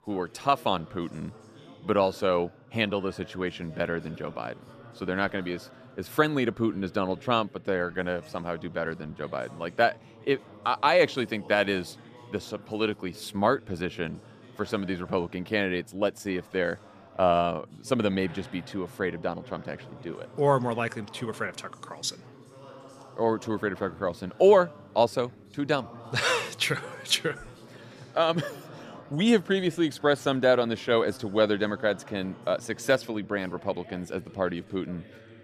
who are tough on Putin but also handle the situation better than Joe Biden so they're not going to be as, as friendly to Putin as Donald Trump but they are going to somehow do better than Joe Biden like that it I actually think that is the politically smart position for some of these Republican candidates. Let's see if they're uh, some of them may just be too afraid of Donald Trump to actually do it, or more likely, too afraid of Tucker Carlson, or too afraid of Tucker Carlson, or also too dumb. true, true. Um, we have previously expressed some doubt on the show as to whether Democrats can uh, successfully brand Republicans as the party of Putin.